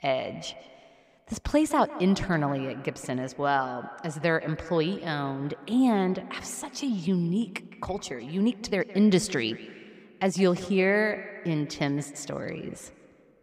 edge. This plays out internally at Gibson as well, as they're employee owned and have such a unique culture, unique to their industry, as you'll hear in Tim's stories.